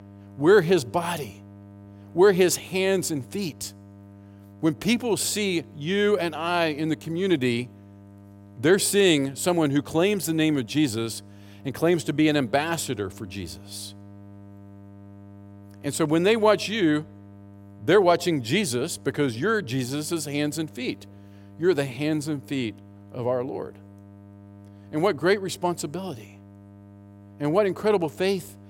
we're his body, we're his hands and feet. When people see you and I in the community, they're seeing someone who claims the name of Jesus and claims to be an ambassador for Jesus and so when they watch you they're watching jesus because you're jesus' hands and feet you're the hands and feet of our lord and what great responsibility and what incredible faith